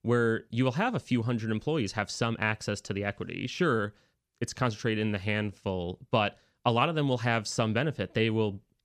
where you will have a few hundred employees have some access to the equity. Sure it's concentrated in the handful but a lot of them will have some benefit they will